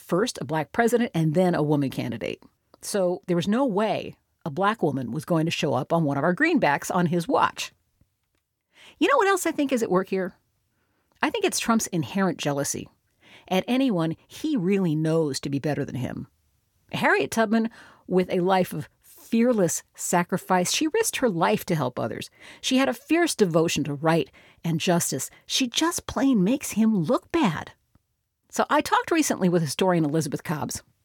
first a black president and then a woman candidate. So there was no way a black woman was going to show up on one of our greenbacks on his watch. You know what else I think is at work here? I think it's Trump's inherent jealousy at anyone he really knows to be better than him. Harriet Tubman, with a life of fearless sacrifice, she risked her life to help others. She had a fierce devotion to right and justice. She just plain makes him look bad. So I talked recently with historian Elizabeth Cobbs.